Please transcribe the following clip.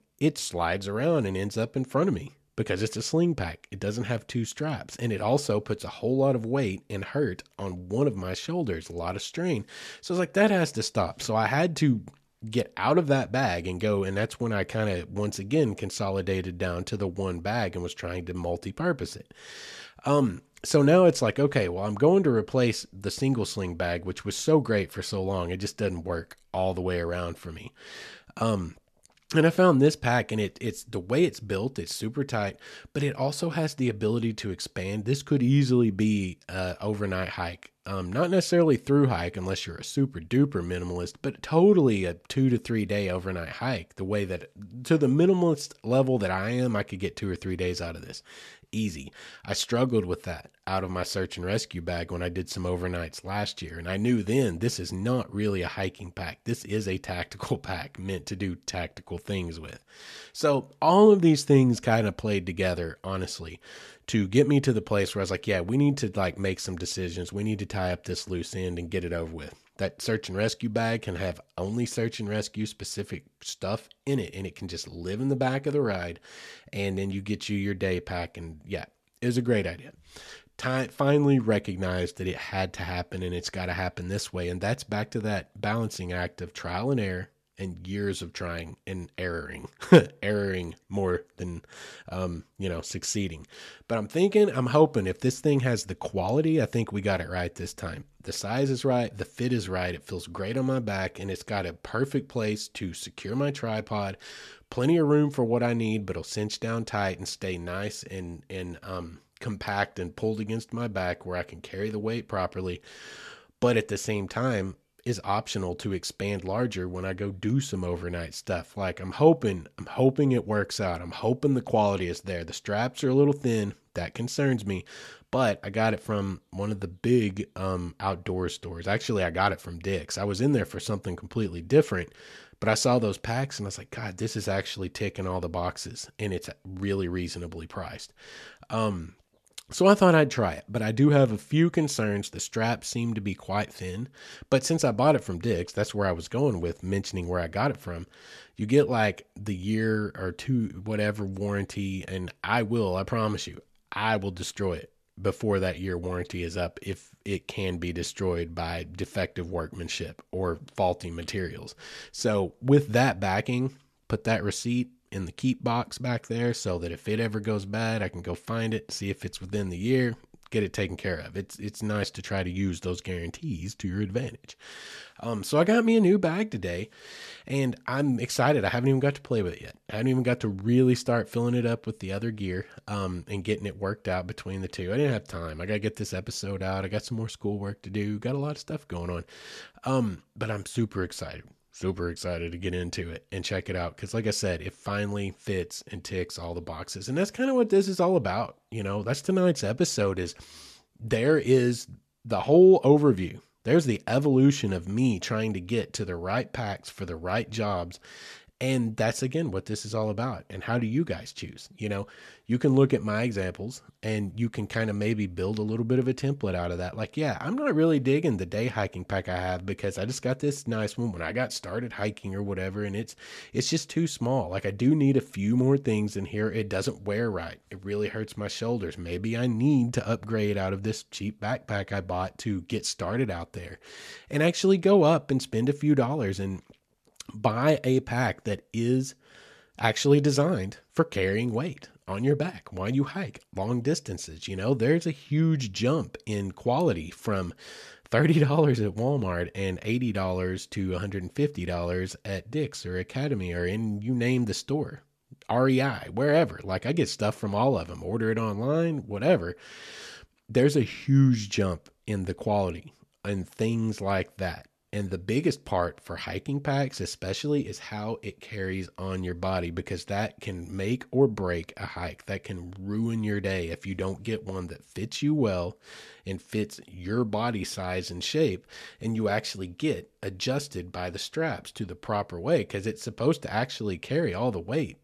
it slides around and ends up in front of me because it's a sling pack it doesn't have two straps and it also puts a whole lot of weight and hurt on one of my shoulders a lot of strain so it's like that has to stop so i had to get out of that bag and go and that's when i kind of once again consolidated down to the one bag and was trying to multi-purpose it um so now it's like okay well i'm going to replace the single sling bag which was so great for so long it just doesn't work all the way around for me um And I found this pack, and it—it's the way it's built. It's super tight, but it also has the ability to expand. This could easily be an overnight hike, Um, not necessarily through hike, unless you're a super duper minimalist, but totally a two to three day overnight hike. The way that, to the minimalist level that I am, I could get two or three days out of this easy. I struggled with that out of my search and rescue bag when I did some overnights last year and I knew then this is not really a hiking pack. This is a tactical pack meant to do tactical things with. So all of these things kind of played together honestly to get me to the place where I was like yeah, we need to like make some decisions. We need to tie up this loose end and get it over with that search and rescue bag can have only search and rescue specific stuff in it and it can just live in the back of the ride and then you get you your day pack and yeah is a great idea Time finally recognized that it had to happen and it's got to happen this way and that's back to that balancing act of trial and error and years of trying and erroring. erroring more than um, you know, succeeding. But I'm thinking, I'm hoping, if this thing has the quality, I think we got it right this time. The size is right, the fit is right, it feels great on my back, and it's got a perfect place to secure my tripod, plenty of room for what I need, but it'll cinch down tight and stay nice and and um, compact and pulled against my back where I can carry the weight properly, but at the same time. Is optional to expand larger when I go do some overnight stuff. Like, I'm hoping, I'm hoping it works out. I'm hoping the quality is there. The straps are a little thin, that concerns me, but I got it from one of the big um, outdoor stores. Actually, I got it from Dick's. I was in there for something completely different, but I saw those packs and I was like, God, this is actually ticking all the boxes and it's really reasonably priced. Um, so, I thought I'd try it, but I do have a few concerns. The strap seem to be quite thin, but since I bought it from Dix, that's where I was going with mentioning where I got it from. You get like the year or two, whatever warranty, and I will, I promise you, I will destroy it before that year warranty is up if it can be destroyed by defective workmanship or faulty materials. So, with that backing, put that receipt. In the keep box back there, so that if it ever goes bad, I can go find it, see if it's within the year, get it taken care of. It's it's nice to try to use those guarantees to your advantage. Um, so, I got me a new bag today and I'm excited. I haven't even got to play with it yet. I haven't even got to really start filling it up with the other gear um, and getting it worked out between the two. I didn't have time. I got to get this episode out. I got some more schoolwork to do, got a lot of stuff going on. Um, but I'm super excited super excited to get into it and check it out cuz like i said it finally fits and ticks all the boxes and that's kind of what this is all about you know that's tonight's episode is there is the whole overview there's the evolution of me trying to get to the right packs for the right jobs and that's again what this is all about. And how do you guys choose? You know, you can look at my examples and you can kind of maybe build a little bit of a template out of that. Like, yeah, I'm not really digging the day hiking pack I have because I just got this nice one when I got started hiking or whatever and it's it's just too small. Like I do need a few more things in here. It doesn't wear right. It really hurts my shoulders. Maybe I need to upgrade out of this cheap backpack I bought to get started out there and actually go up and spend a few dollars and Buy a pack that is actually designed for carrying weight on your back while you hike long distances. You know, there's a huge jump in quality from $30 at Walmart and $80 to $150 at Dick's or Academy or in you name the store, REI, wherever. Like I get stuff from all of them, order it online, whatever. There's a huge jump in the quality and things like that and the biggest part for hiking packs especially is how it carries on your body because that can make or break a hike that can ruin your day if you don't get one that fits you well and fits your body size and shape and you actually get adjusted by the straps to the proper way cuz it's supposed to actually carry all the weight